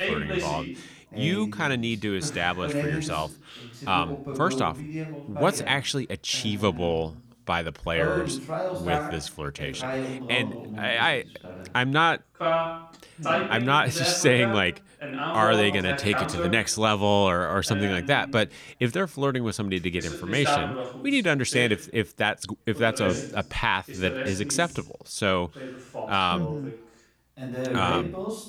flirting involved, you kind of need to establish for yourself um, first off what's actually achievable by the players with this flirtation and i, I i'm not i'm not just saying like are they gonna take it to the next level or, or something like that but if they're flirting with somebody to get information we need to understand if if that's if that's a, a path that is acceptable so um mm-hmm.